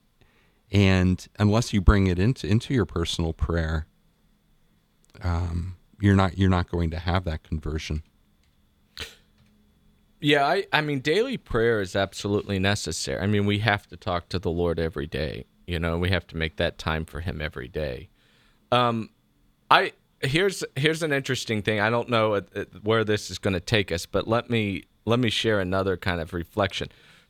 and unless you bring it into, into your personal prayer, um, you're not you're not going to have that conversion. Yeah, I I mean daily prayer is absolutely necessary. I mean we have to talk to the Lord every day. You know we have to make that time for Him every day. Um, I, here's, here's an interesting thing. I don't know uh, where this is going to take us, but let me, let me share another kind of reflection.